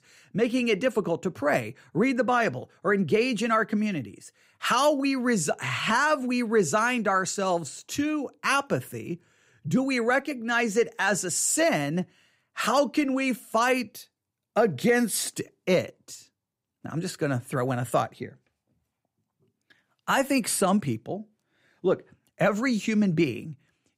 making it difficult to pray, read the Bible, or engage in our communities. How we res- Have we resigned ourselves to apathy? Do we recognize it as a sin? How can we fight against it? Now, I'm just going to throw in a thought here. I think some people, look, every human being